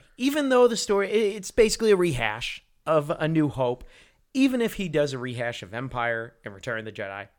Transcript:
even though the story it's basically a rehash of a new hope even if he does a rehash of empire and return of the jedi